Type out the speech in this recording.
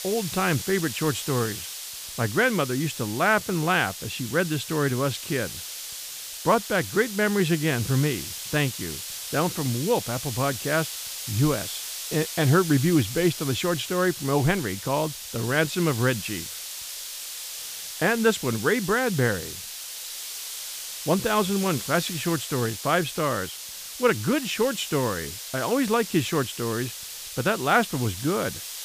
old time favorite short stories. My grandmother used to laugh and laugh as she read this story to us kids. Brought back great memories again for me, thank you. Down from Wolf, Apple Podcast, U.S. And her review is based on a short story from O. Henry called The Ransom of Red Chief. And this one, Ray Bradbury. 1001 Classic Short Stories, five stars. What a good short story. I always like his short stories, but that last one was good.